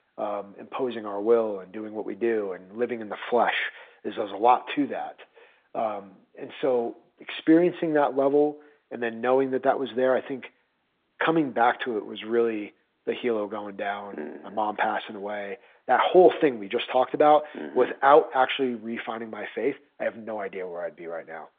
um, imposing our will and doing what we do and living in the flesh is there's a lot to that. Um, and so experiencing that level and then knowing that that was there, I think coming back to it was really the helo going down, mm-hmm. my mom passing away, that whole thing we just talked about. Mm-hmm. Without actually refining my faith, I have no idea where I'd be right now.